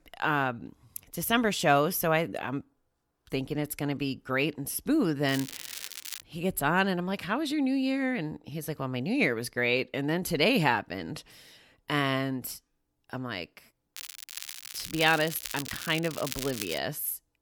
of um, december show so i i'm thinking it's going to be great and smooth and he gets on and i'm like how was your new year and he's like well my new year was great and then today happened and i'm like to be honest i'm kind of oblivious